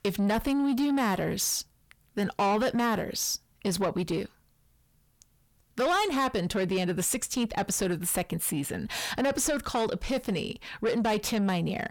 if nothing we do matters, then all that matters is what we do. The line happened toward the end of the 16th episode of the second season, an episode called Epiphany, written by Tim Minear.